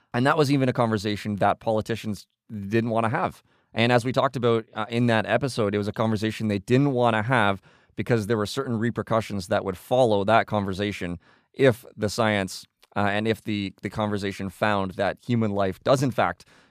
and that was even a conversation that politicians didn't want to have and as we talked about uh, in that episode it was a conversation they didn't want to have because there were certain repercussions that would follow that conversation if the science uh, and if the the conversation found that human life does in fact